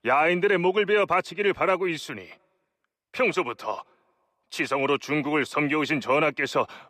야인들의 목을 베어 바치기를 바라고 있으니, 평소부터 지성으로 중국을 섬겨 오신 전하께서